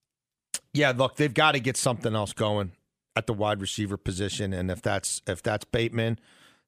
Yeah, look, they've got to get something else going at the wide receiver position, and if that's if that's Bateman,